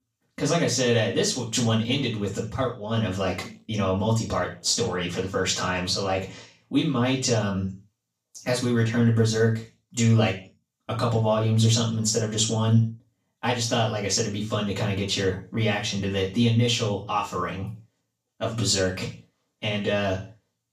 because like I said uh, this one ended with the part 1 of like you know a multi-part story for the first time so like we might um as we return to berserk do like a couple volumes or something instead of just one I just thought like I said it'd be fun to kind of get your reaction to the the initial offering of berserk and